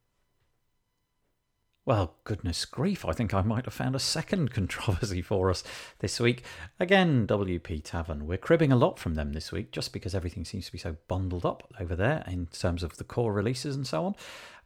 Well, goodness grief, I think I might have found a second controversy for us this week. Again, WP Tavern. We're cribbing a lot from them this week just because everything seems to be so bundled up over there in terms of the core releases and so on.